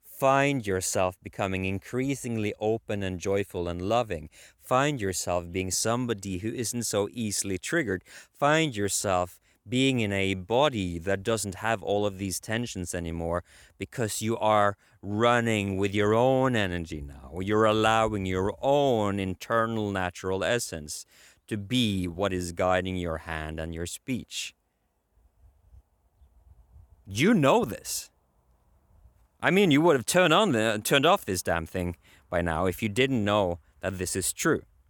Find yourself becoming increasingly open and joyful and loving. Find yourself being somebody who isn't so easily triggered. Find yourself being in a body that doesn't have all of these tensions anymore because you are running with your own energy now. You're allowing your own internal natural essence to be what is guiding your hand and your speech. You know this. I mean, you would have turned on the, turned off this damn thing by now if you didn't know that this is true.